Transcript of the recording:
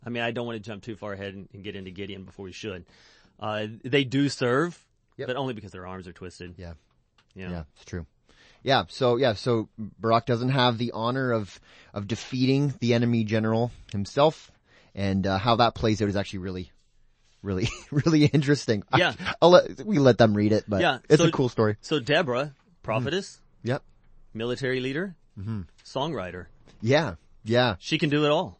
mean, I don't want to jump too far ahead and, and get into Gideon before we should—they uh, do serve, yep. but only because their arms are twisted. Yeah, you know? yeah, it's true. Yeah, so yeah, so Barak doesn't have the honor of of defeating the enemy general himself, and uh, how that plays out is actually really. Really, really interesting. Yeah, I'll let, we let them read it, but yeah, it's so, a cool story. So Deborah prophetess, mm-hmm. yep, military leader, mm-hmm. songwriter. Yeah, yeah, she can do it all.